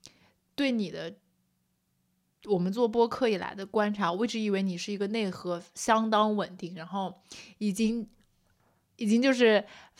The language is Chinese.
对你的。我们做播客以来的观察，我一直以为你是一个内核相当稳定，然后已经已经就是